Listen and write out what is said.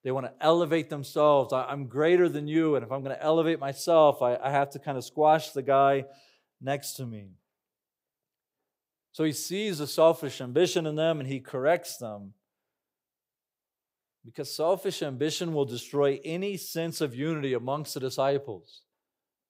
they want to elevate themselves i'm greater than you and if i'm going to elevate myself i have to kind of squash the guy next to me so he sees the selfish ambition in them and he corrects them because selfish ambition will destroy any sense of unity amongst the disciples